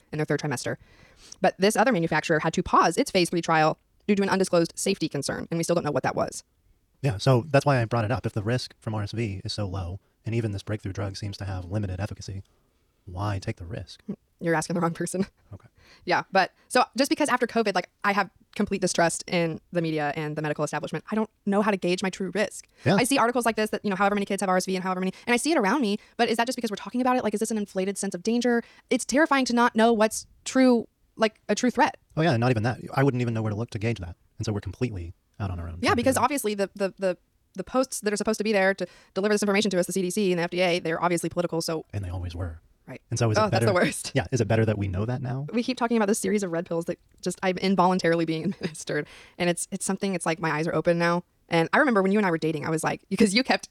in their third trimester. But this other manufacturer had to pause its phase three trial due to an undisclosed safety concern. And we still don't know what that was. Yeah. So that's why I brought it up. If the risk from RSV is so low and even this breakthrough drug seems to have limited efficacy, why take the risk? You're asking the wrong person. okay. Yeah. But so just because after COVID, like I have. Complete distrust in the media and the medical establishment. I don't know how to gauge my true risk. Yeah. I see articles like this that, you know, however many kids have RSV and however many, and I see it around me, but is that just because we're talking about it? Like, is this an inflated sense of danger? It's terrifying to not know what's true, like a true threat. Oh, yeah. And not even that. I wouldn't even know where to look to gauge that. And so we're completely. Out on our own. Yeah, because obviously the, the the the posts that are supposed to be there to deliver this information to us, the CDC and the FDA, they're obviously political. So and they always were. Right. And so is it oh, better? That's the worst. Yeah. Is it better that we know that now? We keep talking about this series of red pills that just I'm involuntarily being administered, and it's it's something. It's like my eyes are open now and i remember when you and i were dating i was like because you kept